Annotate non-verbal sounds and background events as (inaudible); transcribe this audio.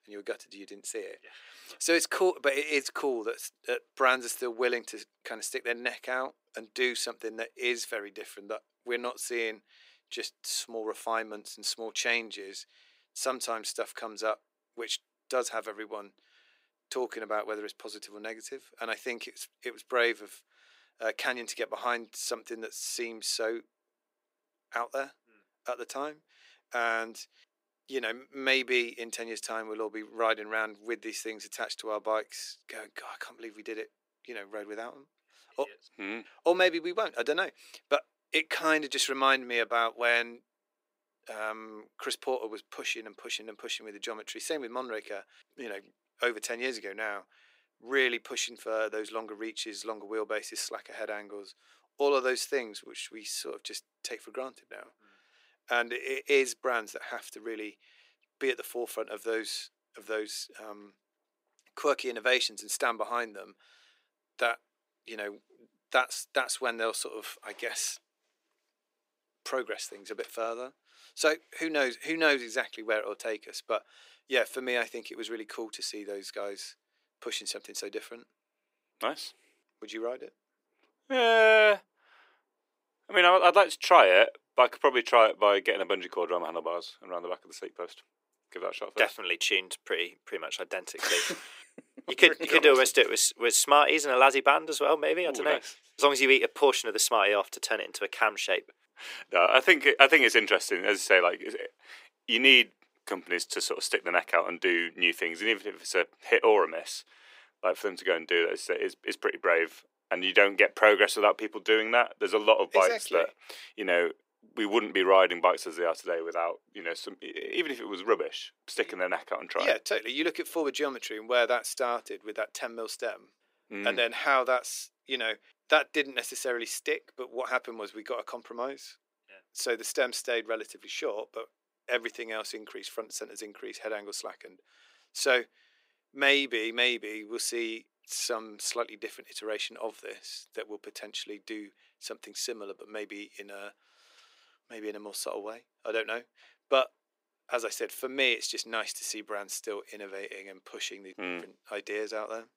and you were gutted you didn't see it yeah. so it's cool but it is cool that, that brands are still willing to kind of stick their neck out and do something that is very different that we're not seeing just small refinements and small changes. Sometimes stuff comes up, which does have everyone talking about whether it's positive or negative. And I think it's, it was brave of uh, Canyon to get behind something that seems so out there mm. at the time. And, you know, maybe in 10 years time, we'll all be riding around with these things attached to our bikes. Going, God, I can't believe we did it, you know, rode without them or, mm. or maybe we won't, I don't know, but, it kind of just reminded me about when um, Chris Porter was pushing and pushing and pushing with the geometry. Same with Monraker, you know, over ten years ago now, really pushing for those longer reaches, longer wheelbases, slacker head angles, all of those things which we sort of just take for granted now. Mm. And it is brands that have to really be at the forefront of those of those um, quirky innovations and stand behind them that, you know, that's that's when they'll sort of, I guess progress things a bit further so who knows who knows exactly where it will take us but yeah for me i think it was really cool to see those guys pushing something so different nice would you ride it yeah i mean i'd, I'd like to try it but i could probably try it by getting a bungee cord around the handlebars and around the back of the seat post give that a shot first. definitely tuned pretty pretty much identically (laughs) you, could, (laughs) you could you could almost it. do it with, with smarties and a lazy band as well maybe i don't Ooh, know nice. as long as you eat a portion of the smartie off to turn it into a cam shape no, I think I think it's interesting, as you say. Like, you need companies to sort of stick their neck out and do new things, and even if it's a hit or a miss, like for them to go and do that is pretty brave. And you don't get progress without people doing that. There's a lot of bikes exactly. that you know we wouldn't be riding bikes as they are today without you know some. Even if it was rubbish, sticking their neck out and trying. Yeah, totally. You look at forward geometry and where that started with that ten mil stem, mm. and then how that's you know. That didn't necessarily stick, but what happened was we got a compromise. Yeah. So the stem stayed relatively short, but everything else increased: front centers increased, head angle slackened. So maybe, maybe we'll see some slightly different iteration of this that will potentially do something similar, but maybe in a maybe in a more subtle way. I don't know. But as I said, for me, it's just nice to see brands still innovating and pushing the mm. different ideas out there.